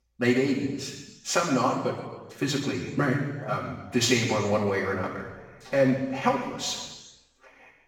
late 80s. Some not but physically right. um, disabled in one way or another and helpless.